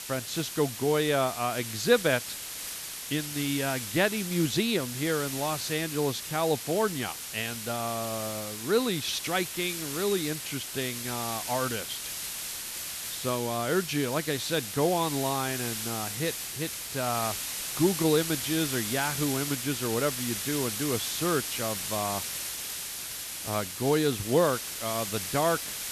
francisco goya uh, exhibit in the uh, getty museum here in los angeles california and uh, really striking really interesting uh, artist so uh, i urge you like i said go online and uh, hit hit uh, google images or yahoo images or whatever you do and do a search of uh, uh, goya's work uh, the dark